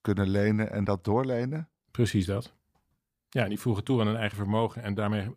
kunnen lenen en dat doorlenen? Precies dat. Ja, die voegen toe aan hun eigen vermogen en daarmee